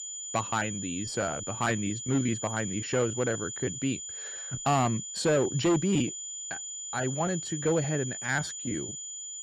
behind these uh behind these movies behind these shows whatever it could be um so jb I wanted to go ahead and ask you,